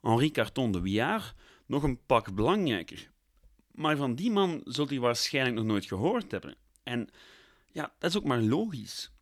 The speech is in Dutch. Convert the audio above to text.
Henri Carton de Wiart nog een pak belangrijker. Maar van die man zult u waarschijnlijk nog nooit gehoord hebben. En ja, dat is ook maar logisch.